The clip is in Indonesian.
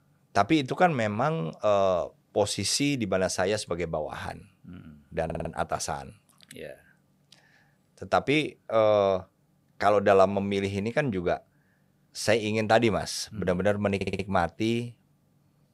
tapi itu kan memang uh, posisi di mana saya sebagai bawahan hmm. dan atasan yeah. Tetapi uh, kalau dalam memilih ini kan juga Saya ingin tadi mas hmm. benar-benar menikmati